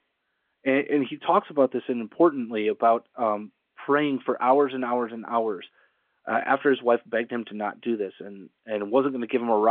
And, and he talks about this and importantly about um, praying for hours and hours and hours uh, after his wife begged him to not do this and, and wasn't going to give him a